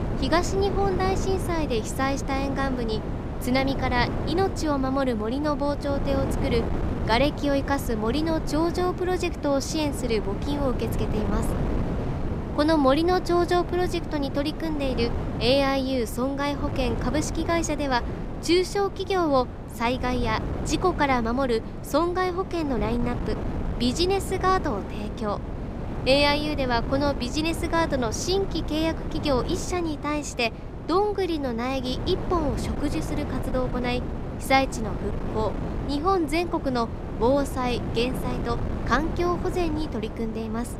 東日本大震災で被災した沿岸部に津波から命を守る森の防潮堤を作る、瓦礫を生かす森の頂上プロジェクトを支援する募金を受け付けています。この森の頂上プロジェクトに取り組んでいる AIU 損害保険株式会社では、中小企業を災害や事故から守る損害保険のラインナップビジネスガードを提供。AIU ではこのビジネスガードの新規契約企業一社に対して。どんぐりの苗木一本を植樹する活動を行い被災地の復興日本全国の防災減災と環境保全に取り組んでいます